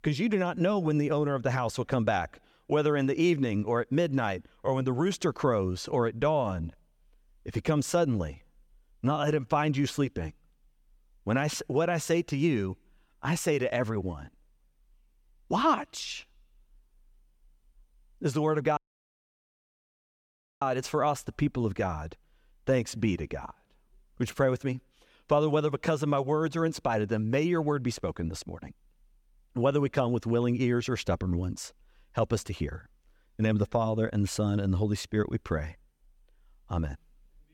you do not know when the owner of the house will come back, whether in the evening or at midnight or when the rooster crows or at dawn. If he comes suddenly, not let him find you sleeping. When I, what I say to you, I say to everyone. Watch. This is the word of God. It's for us, the people of God. Thanks be to God. Would you pray with me? Father, whether because of my words or in spite of them, may your word be spoken this morning. Whether we come with willing ears or stubborn ones, help us to hear. In the name of the Father, and the Son, and the Holy Spirit, we pray. Amen.